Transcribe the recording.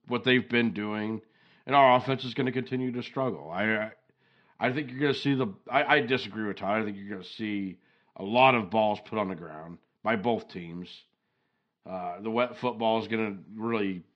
what they've been doing, and our offense is going to continue to struggle. I I, I think you're going to see the. I, I disagree with Todd. I think you're going to see a lot of balls put on the ground by both teams. Uh, the wet football is going to really